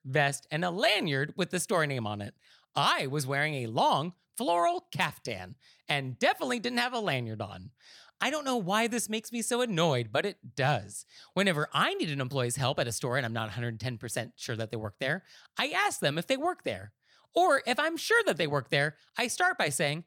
vest, and a lanyard with the store name on it. I was wearing a long floral caftan and definitely didn't have a lanyard on. I don't know why this makes me so annoyed, but it does. Whenever I need an employee's help at a store and I'm not 110% sure that they work there, I ask them if they work there. Or if I'm sure that they work there, I start by saying,